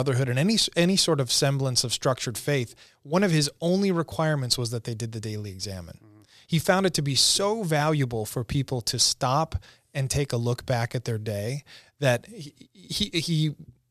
and any any sort of semblance of structured faith, one of his only requirements was that they did the daily examine. Mm-hmm. He found it to be so valuable for people to stop and take a look back at their day that he he. he